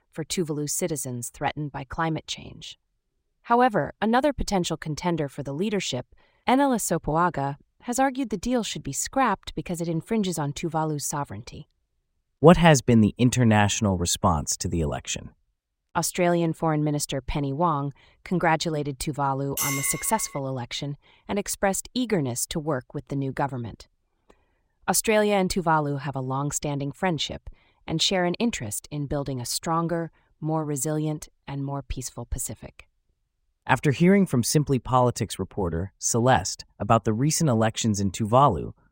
for Tuvalu citizens threatened by climate change. However, another potential contender for the leadership, Enela Sopoaga, has argued the deal should be scrapped because it infringes on Tuvalu's sovereignty. What has been the international response to the election? Australian Foreign Minister Penny Wong congratulated Tuvalu on the successful election and expressed eagerness to work with the new government. Australia and Tuvalu have a long standing friendship and share an interest in building a stronger, more resilient, and more peaceful Pacific. After hearing from Simply Politics reporter Celeste about the recent elections in Tuvalu,